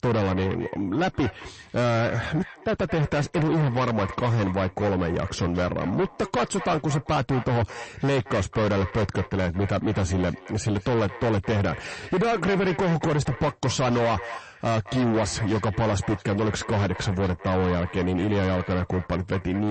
todella niin läpi. Äh, nyt tätä tehtäisiin, en ole ihan varma, että kahden vai kolmen jakson verran. Mutta katsotaan, kun se päätyy tuohon leikkauspöydälle pötköttelemään, että mitä, mitä, sille, sille tolle, tolle, tehdään. Ja Dark Riverin kohokohdista pakko sanoa, Äh, kiuas, joka palasi pitkään, oliko se kahdeksan vuoden tauon jälkeen, niin Ilja Jalka ja kumppanit veti